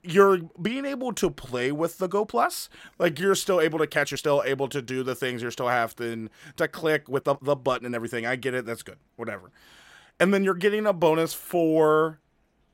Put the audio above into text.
you're being able to play with the go plus like you're still able to catch you're still able to do the things you're still having to click with the the button and everything i get it that's good whatever and then you're getting a bonus for